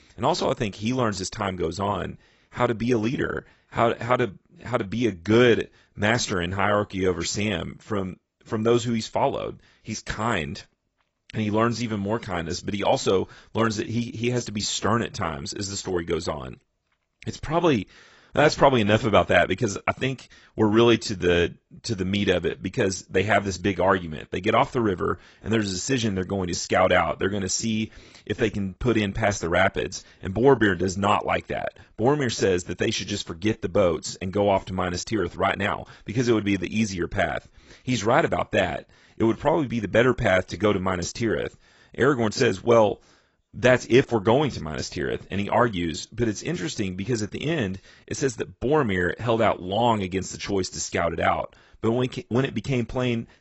and also I think he learns as time goes on how to be a leader how, how to how to be a good master in hierarchy over Sam from from those who he's followed. he's kind. And he learns even more kindness, but he also learns that he he has to be stern at times as the story goes on. It's probably that's probably enough about that because I think we're really to the to the meat of it because they have this big argument. They get off the river and there's a decision they're going to scout out. They're gonna see if they can put in past the rapids. And Boerbeer does not like that. Boromir says that they should just forget the boats and go off to minus Tirith right now because it would be the easier path. He's right about that. It would probably be the better path to go to Minas Tirith. Aragorn says, Well, that's if we're going to Minas Tirith. And he argues, But it's interesting because at the end, it says that Boromir held out long against the choice to scout it out. But when it became plain